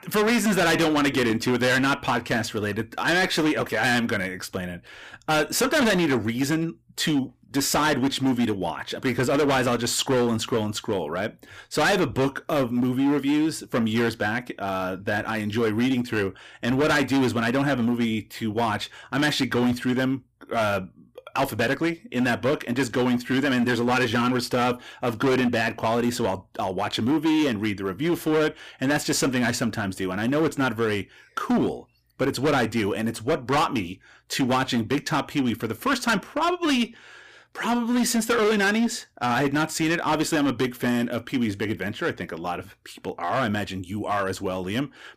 for reasons that i don't want to get into they're not podcast related i'm actually okay i am going to explain it uh, sometimes i need a reason to decide which movie to watch because otherwise i'll just scroll and scroll and scroll right so i have a book of movie reviews from years back uh, that i enjoy reading through and what i do is when i don't have a movie to watch i'm actually going through them uh, alphabetically in that book and just going through them and there's a lot of genre stuff of good and bad quality so I'll I'll watch a movie and read the review for it and that's just something I sometimes do and I know it's not very cool but it's what I do and it's what brought me to watching Big Top Pee Wee for the first time probably probably since the early nineties. Uh, I had not seen it. Obviously I'm a big fan of Pee Wee's Big Adventure. I think a lot of people are I imagine you are as well Liam